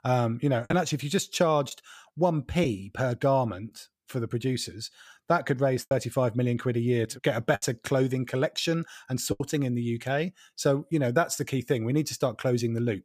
Um, you know, and actually, if you just charged one p per garment for the producers. That could raise 35 million quid a year to get a better clothing collection and sorting in the UK. So, you know, that's the key thing. We need to start closing the